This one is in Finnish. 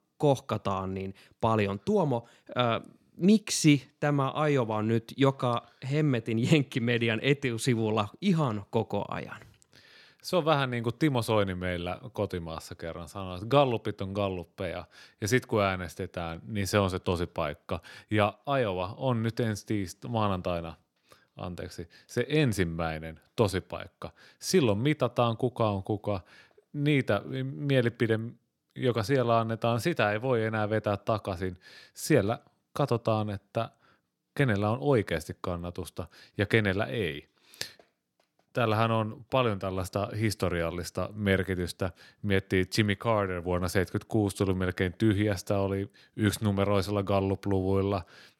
kohkataan niin paljon. Tuomo... Äh, miksi tämä ajova nyt joka hemmetin Jenkkimedian etusivulla ihan koko ajan? Se on vähän niin kuin Timo Soini meillä kotimaassa kerran sanoi, että gallupit on galluppeja ja sitten kun äänestetään, niin se on se tosi paikka. Ja ajova on nyt ensi tiist- maanantaina anteeksi, se ensimmäinen tosi paikka. Silloin mitataan kuka on kuka, niitä mielipide, joka siellä annetaan, sitä ei voi enää vetää takaisin. Siellä katsotaan, että kenellä on oikeasti kannatusta ja kenellä ei. Täällähän on paljon tällaista historiallista merkitystä. Miettii Jimmy Carter vuonna 1976, tuli melkein tyhjästä, oli yksi numeroisilla gallupluvuilla.